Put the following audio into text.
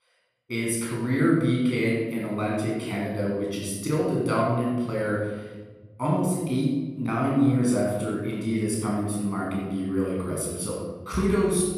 is Career Beacon in Atlantic Canada, which is still the dominant player. Almost eight. Nine years after Indeed has come into the market and be really aggressive. So, kudos